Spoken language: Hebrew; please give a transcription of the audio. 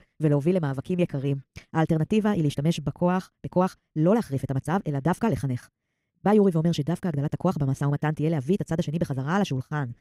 ולהוביל למאבקים יקרים. האלטרנטיבה היא להשתמש בכוח, בכוח, לא להחריף את המצב, אלא דווקא לחנך. בא יורי ואומר שדווקא הגדלת הכוח במשא ומתן תהיה להביא את הצד השני בחזרה על השולחן,